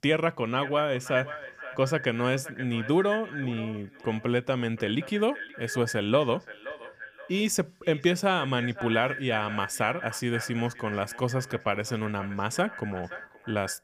tierra con agua, esa cosa que no es ni duro ni completamente líquido, eso es el lodo y se empieza a manipular y a amasar así decimos con las cosas que parecen una masa como las